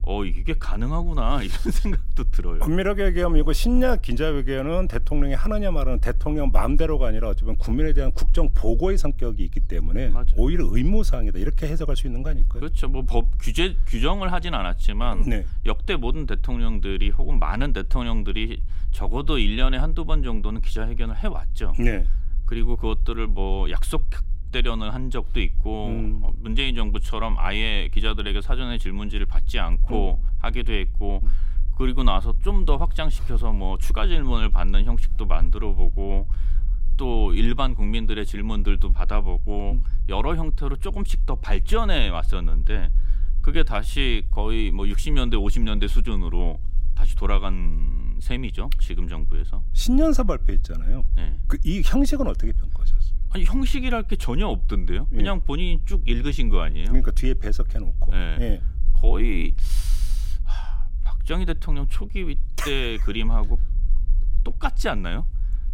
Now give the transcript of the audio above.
어, 이게 가능하구나 이런 생각도 들어요. 국밀하게 얘기하면 이거 신략 긴자회견은 대통령이 하느냐 말하는 대통령 마음대로가 아니라 어쨌든국민에 대한 국정 보고의 성격이 있기 때문에 맞아. 오히려 의무상이다 이렇게 해석할 수 있는 거 아닐까요? 그렇죠. 뭐법 규제 규정을 하진 않았지만 네. 역대 모든 대통령들이 혹은 많은 대통령들이 적어도 1년에 한두 번 정도는 기자회견을 해왔죠. 네. 그리고 그것들을 뭐 약속되려는 한 적도 있고 음. 문재인 정부처럼 아예 기자들에게 사전에 질문지를 받지 않고 음. 하기도 했고 음. 그리고 나서 좀더 확장시켜서 뭐 추가 질문을 받는 형식도 만들어 보고 또 일반 국민들의 질문들도 받아보고 음. 여러 형태로 조금씩 더 발전해 왔었는데 그게 다시 거의 뭐 60년대, 50년대 수준으로 다시 돌아간 셈이죠. 지금 정부에서 신년사 발표했잖아요. 네. 그이 형식은 어떻게 평가하셨어요? 아니, 형식이랄 게 전혀 없던데요. 예. 그냥 본인이 쭉 읽으신 거 아니에요? 그러니까 뒤에 배석해놓고 네. 예. 거의 하, 박정희 대통령 초기 때 그림하고 똑같지 않나요?